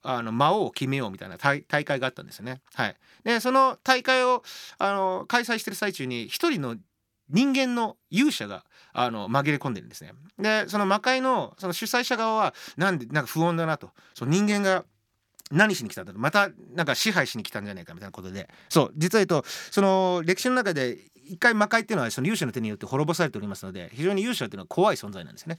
あの魔王を決めようみたいな大会があったんですよね。はい、でその大会をあの開催している最中に一人の人間の勇者があの紛れ込んでるんですね。でその魔界の,その主催者側は何でなんか不穏だなと。人間が何しに来たんだろう？またなんか支配しに来たんじゃないか？みたいなことでそう。実はとその歴史の中で。一回魔魔界界っっっっててててていいいううののののははは勇勇者者手ににによ滅ぼされておりますすでで非常怖存在なんですよね